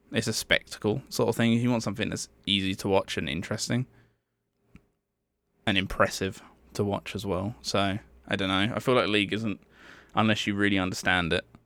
it's a spectacle sort of thing. if you want something that's easy to watch and interesting, and impressive to watch as well. So I don't know. I feel like league isn't, unless you really understand it.